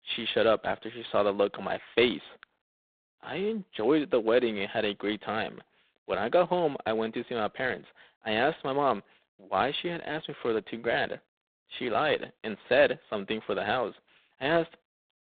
she shut up after she saw the look on my face. I enjoyed the wedding and had a great time. When I got home, I went to see my parents. I asked my mom why she had asked me for the two grand. She lied and said something for the house. I asked,